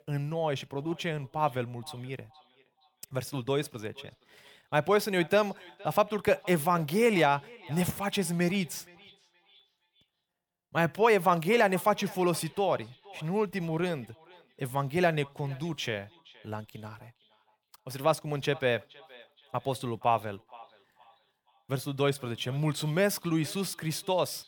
în noi și produce în Pavel mulțumire. Versul 12. Mai apoi să ne uităm la faptul că Evanghelia ne face zmeriți. Mai apoi Evanghelia ne face folositori. Și în ultimul rând, Evanghelia ne conduce la închinare. Observați cum începe Apostolul Pavel. Versul 12. Mulțumesc lui Iisus Hristos,